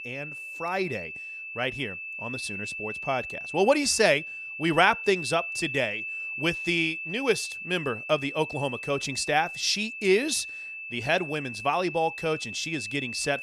and Friday, right here on the Sooner Sports Podcast. Well, what do you say? We wrap things up today. With the newest member of the Oklahoma coaching staff. She is the head women's volleyball coach, and she is getting set